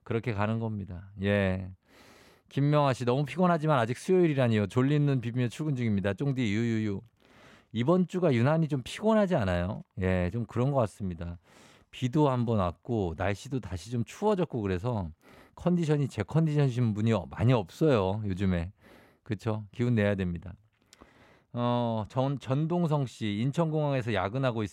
그렇게 가는 겁니다. 예. 김명아씨, 너무 피곤하지만 아직 수요일이라니요. 졸리는 비빔며 출근 중입니다. 쫑디, 유유유. 이번 주가 유난히 좀 피곤하지 않아요? 예, 좀 그런 것 같습니다. 비도 한번 왔고 날씨도 다시 좀 추워졌고 그래서 컨디션이 제 컨디션신 이분이 많이 없어요 요즘에 그렇죠 기운 내야 됩니다. 어전 전동성 씨 인천공항에서 야근하고